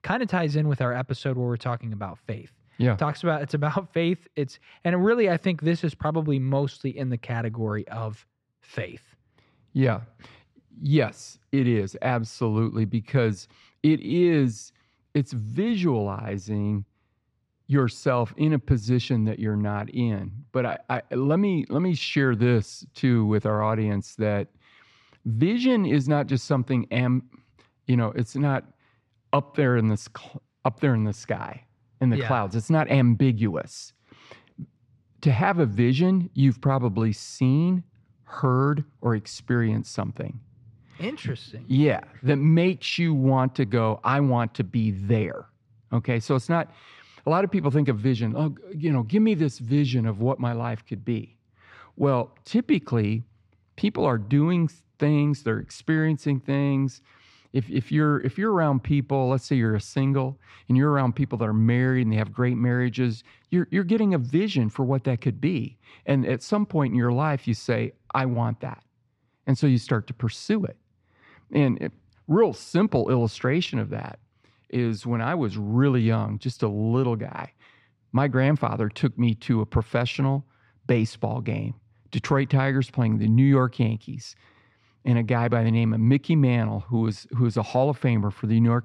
kind of ties in with our episode where we're talking about faith yeah, talks about it's about faith. It's and really, I think this is probably mostly in the category of faith. Yeah, yes, it is absolutely because it is. It's visualizing yourself in a position that you're not in. But I, I, let me let me share this too with our audience that vision is not just something am, you know it's not up there in this up there in the sky. In the clouds. It's not ambiguous. To have a vision, you've probably seen, heard, or experienced something. Interesting. Yeah, that makes you want to go, I want to be there. Okay, so it's not, a lot of people think of vision, oh, you know, give me this vision of what my life could be. Well, typically, people are doing things, they're experiencing things. If, if you're If you're around people, let's say you're a single and you're around people that are married and they have great marriages you're you're getting a vision for what that could be, and at some point in your life you say, "I want that," and so you start to pursue it and a real simple illustration of that is when I was really young, just a little guy, My grandfather took me to a professional baseball game, Detroit Tigers playing the New York Yankees. And a guy by the name of Mickey Mantle, who was, who was a Hall of Famer for the New